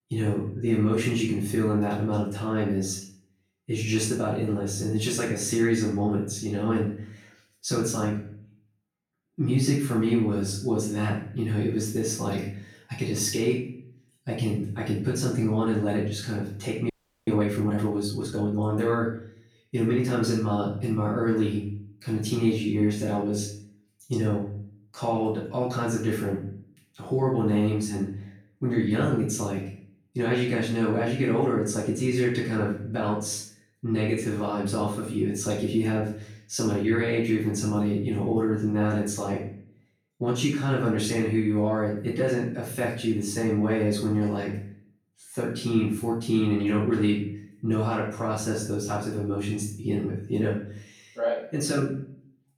you know the emotions you can feel in that amount of time is is just about endless and it's just like a series of moments you know and so it's like music for me was was that you know it was this like i could escape I can I can put something on and let it just kind of take me away from whatever was was going on. There were, you know, many times in my in my early kind of teenage years that I was, you know, called all kinds of different horrible names. And when you're young, it's like, you know, as you guys know, as you get older, it's like it's easier to kind of bounce negative vibes off of you. It's like if you have somebody your age or even somebody, you know, older than that, it's like once you kind of understand who you are it, it doesn't affect you the same way as when you're like 13 14 and you don't really know how to process those types of emotions to begin with you know right and so